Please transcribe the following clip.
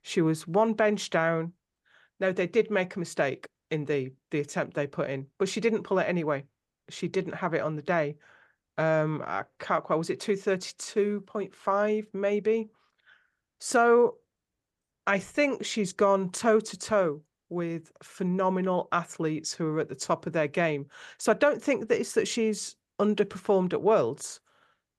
She was one bench down. No, they did make a mistake in the the attempt they put in, but she didn't pull it anyway. She didn't have it on the day. Um, I can was it two thirty two point five maybe. So, I think she's gone toe to toe. With phenomenal athletes who are at the top of their game. So I don't think that it's that she's underperformed at Worlds